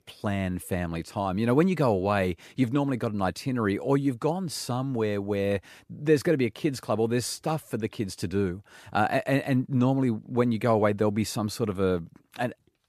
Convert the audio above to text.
plan family time you know when you go away you've normally got an itinerary or you've gone somewhere where there's going to be a kids club or there's stuff for the kids to do uh, and, and normally when you go away there'll be some sort of a and